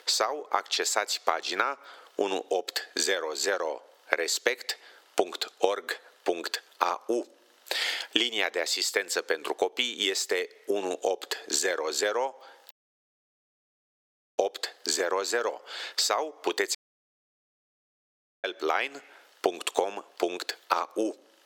sau accesați pagina 1800 respect.org.au. Linia de asistență pentru copii este 1800 1800. Sau puteți kidshelpline.com.au.